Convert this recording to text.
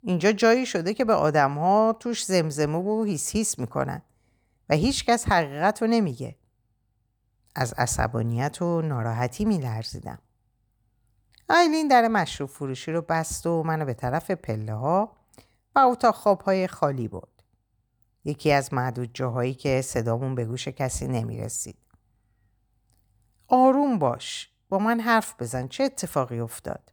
اینجا جایی شده که به آدم ها توش زمزمه و هیس هیس میکنن و هیچ کس حقیقت رو نمیگه. از عصبانیت و, و ناراحتی میلرزیدم. آیلین در مشروب فروشی رو بست و منو به طرف پله ها و اوتا خواب های خالی بود. یکی از معدود جاهایی که صدامون به گوش کسی نمیرسید. آروم باش با من حرف بزن چه اتفاقی افتاد